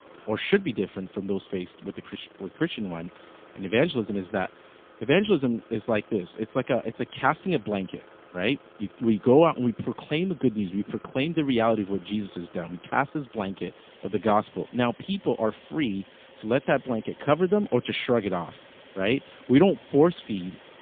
Or should be different from those faced with the with Christian one, and evangelism is that evangelism is like this. It's like a it's like casting a blanket, right? You, we go out and we proclaim a good news. We proclaim the reality of what Jesus has done. We cast this blanket of the gospel. Now people are free to let that blanket cover them or to shrug it off, right? We don't force feed